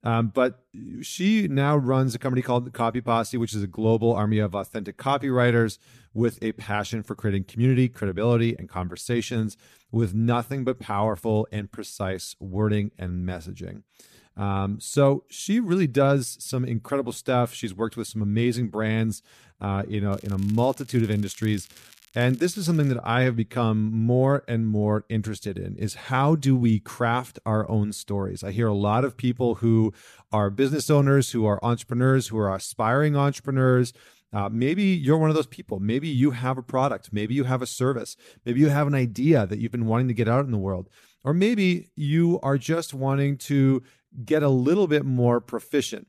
but she now runs a company called Copy Posse, which is a global army of authentic copywriters with a passion for creating community credibility and conversations with nothing but powerful and precise wording and messaging. Um, so she really does some incredible stuff. She's worked with some amazing brands, you uh, know, in, in a multitude of industries. And this is something that I have become more and more interested in: is how do we craft our own stories? I hear a lot of people who are business owners, who are entrepreneurs, who are aspiring entrepreneurs. Uh, maybe you're one of those people. Maybe you have a product. Maybe you have a service. Maybe you have an idea that you've been wanting to get out in the world. Or maybe you are just wanting to. Get a little bit more proficient